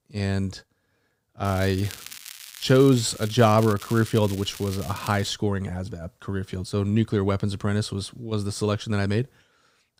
and I chose a job or a career field which was a high-scoring ASVAB career field. So, nuclear weapons apprentice was was the selection that I made.